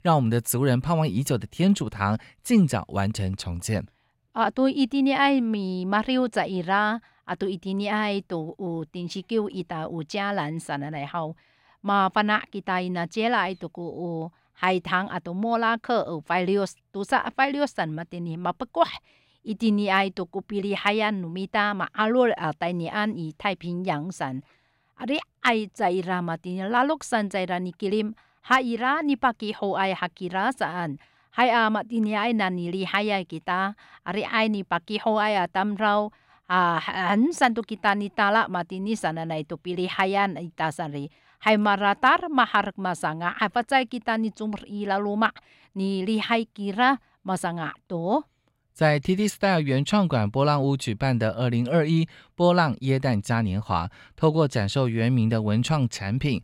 让我们的族人盼望已久的天主堂尽早完成重建。啊，都一点点爱米马修在伊拉，啊都一点点爱都有定期叫一大有家人上来来好，嘛，把那几大那借来都过有海堂啊都莫拉克尔费了多少费了神嘛的呢，冇不过。I tini ai tuku pili hayan numita ma alul ataini an i taping yang san. Ari ai tsai ra matinya laluksan tsai rani kirim, hai ira ni paki hoai hakira san. Hai a matini ai nanili hayan kita, ari ai ni paki hoai tamrau. rau, a han santu kita ni tala matini sanana itu pili hayan itasari. Hai maratar maharak masanga, hai fatzaikita ni zumr ilaluma, ni lihay kira masanga to. 在 T T Style 原创馆波浪屋举办的二零二一波浪椰蛋嘉年华，透过展售原名的文创产品